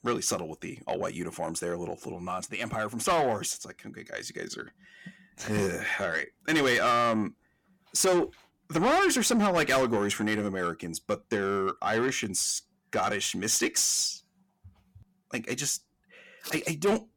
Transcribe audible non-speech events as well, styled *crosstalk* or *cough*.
really subtle with the all white uniforms there, a little, little nods to the Empire from Star Wars. It's like, okay, guys, you guys are. *laughs* Ugh. All right. Anyway, um, so the Marauders are somehow like allegories for Native Americans, but they're Irish and Scottish mystics. Like I just, I, I don't,